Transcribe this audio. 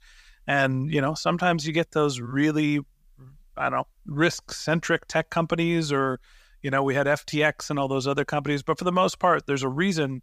And, you know, sometimes you get those really, I don't know, risk centric tech companies, or, you know, we had FTX and all those other companies. But for the most part, there's a reason